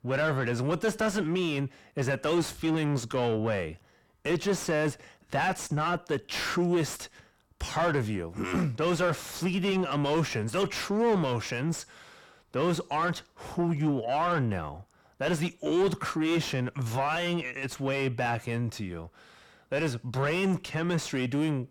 whatever it is—and what this doesn't mean is that those feelings go away. It just says that's not the truest. Part of you. those are fleeting emotions, though true emotions. Those aren't who you are now. That is the old creation vying its way back into you. That is brain chemistry doing